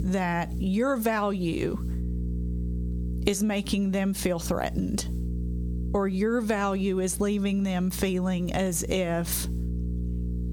that your value is making them feel threatened, or your value is leaving them feeling as if